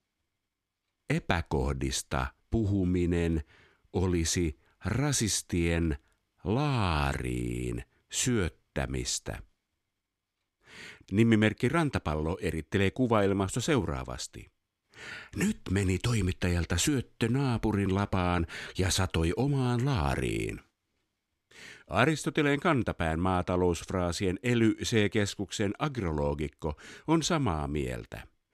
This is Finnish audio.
puhuminen olisi rasistien laariin syöttämistä. Nimimerkki Rantapallo erittelee kuvailmasta seuraavasti. Nyt meni toimittajalta syöttö naapurin lapaan ja satoi omaan laariin. Aristoteleen kantapään maatalousfraasien ely keskuksen agrologikko on samaa mieltä.